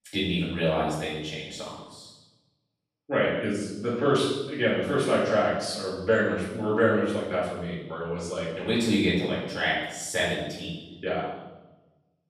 didn't even realize they had changed songs. Right. Cause the first again, the first five tracks are very much were very much like that for me, where it was like And wait till you get to like track seventeen. Yeah.